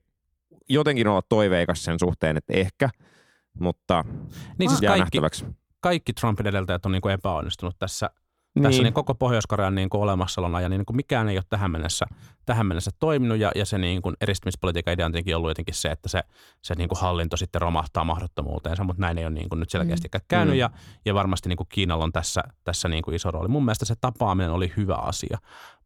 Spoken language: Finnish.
jotenkin olla toiveikas sen suhteen, että ehkä, mutta niin, jää siis kaikki, nähtäväksi. Kaikki Trumpin edeltäjät on niin kuin epäonnistunut tässä, niin. tässä niin koko Pohjois-Korean niin olemassaolon ajan. Niin kuin mikään ei ole tähän mennessä, tähän mennessä toiminut ja, ja, se niin kuin eristymispolitiikan idea on tietenkin ollut jotenkin se, että se, se niin kuin hallinto sitten romahtaa mahdottomuuteensa, mutta näin ei ole niin kuin nyt selkeästi mm. käynyt mm. Ja, ja varmasti niin kuin Kiinalla on tässä, tässä niin kuin iso rooli. Mun mielestä se tapaaminen oli hyvä asia,